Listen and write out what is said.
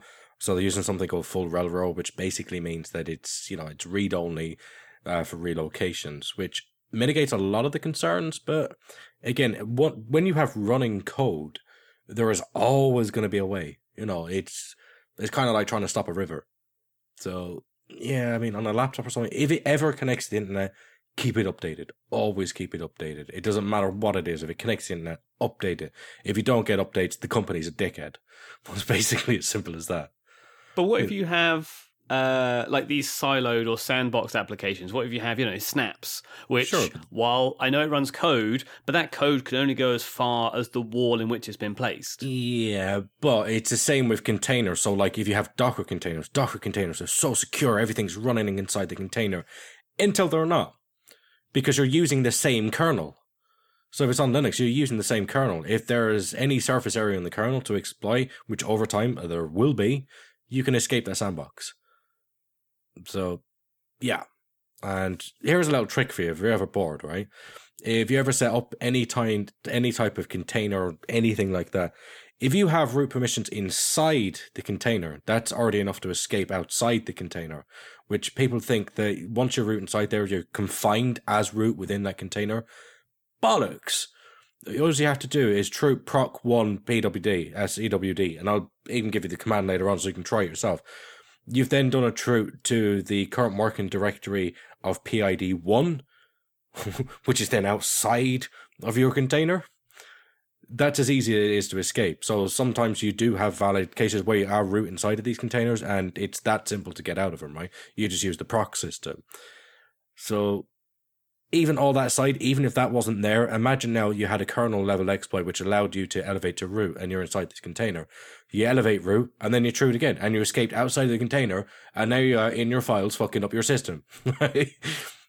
So they're using something called full railroad, which basically means that it's, you know, it's read only, uh, for relocations, which mitigates a lot of the concerns. But again, what, when you have running code, there is always going to be a way, you know, it's, it's kind of like trying to stop a river. So yeah, I mean, on a laptop or something, if it ever connects to the internet, keep it updated. Always keep it updated. It doesn't matter what it is. If it connects to the internet, update it. If you don't get updates, the company's a dickhead. Well, it's basically as simple as that. So what if you have uh, like these siloed or sandbox applications? What if you have, you know, snaps, which sure. while I know it runs code, but that code can only go as far as the wall in which it's been placed. Yeah, but it's the same with containers. So like if you have Docker containers, Docker containers are so secure, everything's running inside the container until they're not because you're using the same kernel. So if it's on Linux, you're using the same kernel. If there is any surface area in the kernel to exploit, which over time there will be, you can escape that sandbox. So yeah. And here's a little trick for you if you're ever bored, right? If you ever set up any ty- any type of container or anything like that, if you have root permissions inside the container, that's already enough to escape outside the container. Which people think that once you're root inside there, you're confined as root within that container. Bollocks! All you have to do is true proc one PWD EWD And I'll even give you the command later on so you can try it yourself. You've then done a true to the current working directory of PID one, which is then outside of your container. That's as easy as it is to escape. So sometimes you do have valid cases where you are root inside of these containers and it's that simple to get out of them, right? You just use the proc system. So even all that side even if that wasn't there imagine now you had a kernel level exploit which allowed you to elevate to root and you're inside this container you elevate root and then you're it again and you escaped outside the container and now you are in your files fucking up your system